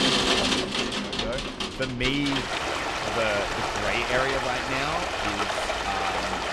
which is obviously a no-go for me the the gray area right now is um